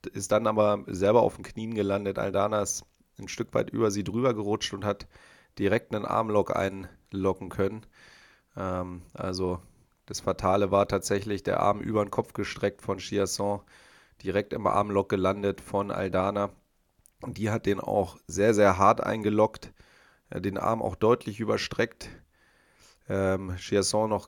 ist dann aber selber auf den Knien gelandet. Aldana ist ein Stück weit über sie drüber gerutscht und hat direkt einen Armlock einlocken können. Ähm, also das Fatale war tatsächlich der Arm über den Kopf gestreckt von Chiasson, direkt im Armlock gelandet von Aldana. Und die hat den auch sehr, sehr hart eingelockt, den Arm auch deutlich überstreckt. Ähm, Chiasson noch